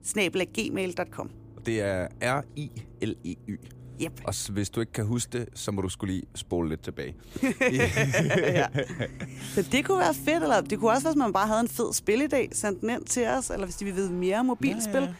Og det er R-I-L-E-Y. Yep. Og hvis du ikke kan huske det, så må du skulle lige spole lidt tilbage. ja. Så det kunne være fedt, eller det kunne også være, at man bare havde en fed spil i dag, sendt den ind til os, eller hvis de vil vide mere om mobilspil, ja,